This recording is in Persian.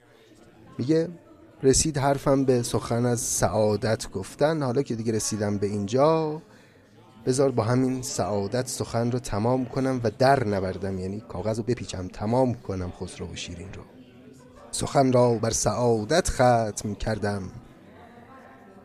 میگه رسید حرفم به سخن از سعادت گفتن حالا که دیگه رسیدم به اینجا بذار با همین سعادت سخن رو تمام کنم و در نوردم یعنی کاغذ رو بپیچم تمام کنم خسرو و شیرین رو سخن را بر سعادت ختم کردم